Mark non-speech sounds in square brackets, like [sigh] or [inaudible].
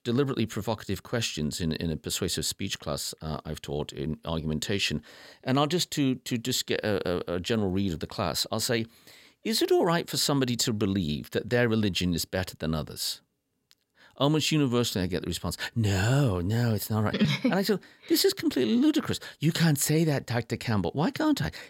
deliberately provocative questions in, in a persuasive speech class uh, I've taught in argumentation. And I'll just to, – to just get a, a general read of the class, I'll say – is it all right for somebody to believe that their religion is better than others? Almost universally, I get the response, "No, no, it's not right." [laughs] and I say, "This is completely ludicrous. You can't say that, Doctor Campbell. Why can't I?